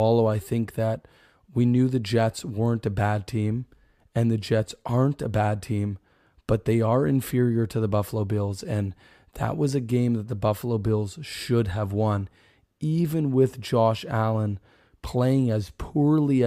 I think that we knew the Jets weren't a bad team, and the Jets aren't a bad team, but they are inferior to the Buffalo Bills, and that was a game that the Buffalo Bills should have won, even with Josh Allen playing as poorly